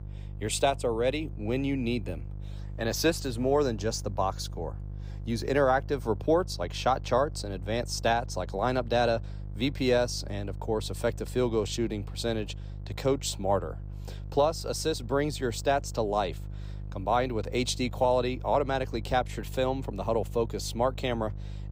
Your stats are ready when you need them. And assist is more than just the box score. Use interactive reports like shot charts and advanced stats like lineup data, VPS, and of course, effective field goal shooting percentage to coach smarter. Plus, assist brings your stats to life combined with HD quality automatically captured film from the Huddle Focus smart camera